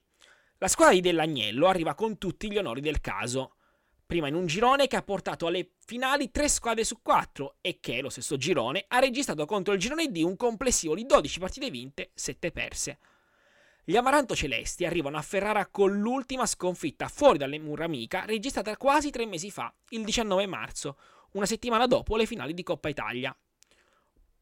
La squadra di Dell'Agnello arriva con tutti gli onori del caso. Prima in un girone che ha portato alle finali tre squadre su quattro e che, lo stesso girone, ha registrato contro il girone D un complessivo di 12 partite vinte, 7 perse. Gli Amaranto Celesti arrivano a Ferrara con l'ultima sconfitta fuori dalle Muramica registrata quasi tre mesi fa, il 19 marzo, una settimana dopo le finali di Coppa Italia.